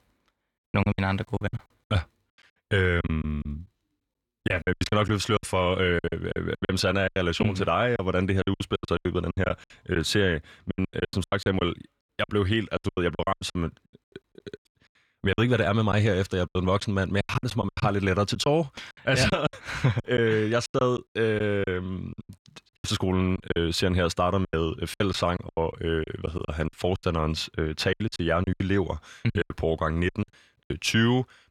nogle af mine andre gode venner. Ja. Øhm. ja men vi skal nok løbe sløret for øh, hvem Sanna er i relation mm. til dig og hvordan det her det udspiller sig i løbet af den her øh, serie. Men øh, som sagt Samuel jeg blev helt, altså du ved jeg blev ramt som et, øh, men jeg ved ikke, hvad det er med mig her, efter jeg er blevet en voksen mand, men jeg har det, som om jeg har lidt lettere til tårer. Altså, ja. øh, jeg sad øh, efterskolen øh, ser han her starter med fællesang og, øh, hvad hedder han, forstanderens øh, tale til jer nye elever mm. øh, på årgang 19-20.